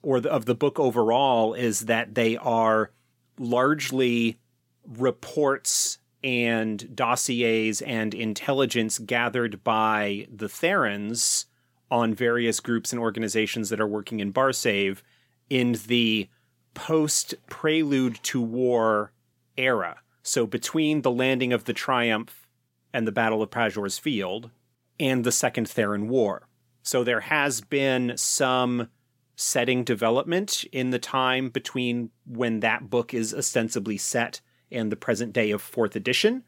or the, of the book overall is that they are largely reports and dossiers and intelligence gathered by the Therons on various groups and organizations that are working in Barsave in the post-prelude to war era. So between the landing of the triumph and the Battle of Prajor's Field, and the Second Theron War. So there has been some setting development in the time between when that book is ostensibly set and the present day of fourth edition.